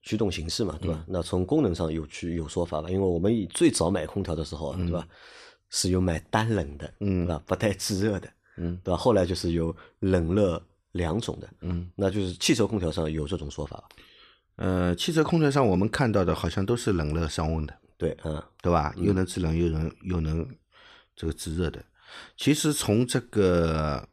驱动形式嘛，对吧？嗯、那从功能上有去有说法吧？因为我们最早买空调的时候、嗯、对吧，是有买单冷的，嗯，不带制热的，嗯，对吧？后来就是有冷热两种的，嗯，那就是汽车空调上有这种说法吧。呃，汽车空调上我们看到的好像都是冷热双温的，对，嗯，对吧？又能制冷，嗯、又能又能这个制热的。其实从这个呃